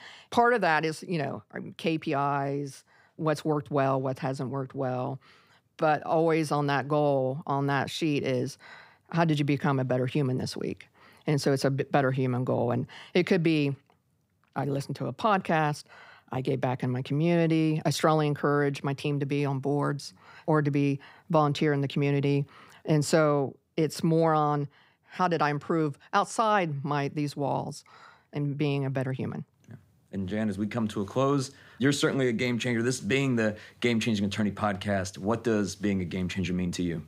Part of that is you know our KPIs, what's worked well, what hasn't worked well but always on that goal on that sheet is how did you become a better human this week and so it's a better human goal and it could be i listened to a podcast i gave back in my community i strongly encourage my team to be on boards or to be volunteer in the community and so it's more on how did i improve outside my these walls and being a better human and jan as we come to a close you're certainly a game changer this being the game changing attorney podcast what does being a game changer mean to you